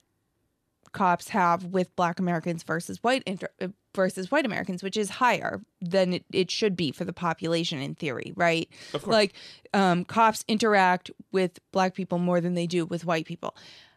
cops have with black americans versus white inter- versus white americans which is higher than it, it should be for the population in theory right of course. like um, cops interact with black people more than they do with white people